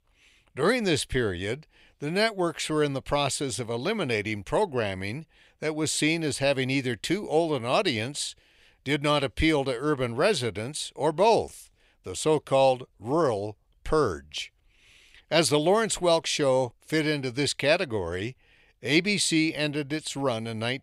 During this period, the networks were in the process of eliminating programming that was seen as having either too old an audience, did not appeal to urban residents, or both-the so-called rural purge. As the Lawrence Welk show fit into this category, ABC ended its run in